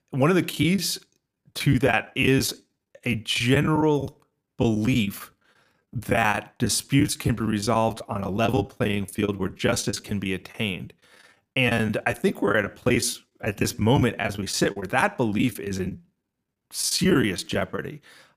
one of the keys to that is a general belief that disputes can be resolved on a level playing field where justice can be attained and i think we're at a place at this moment as we sit where that belief is in serious jeopardy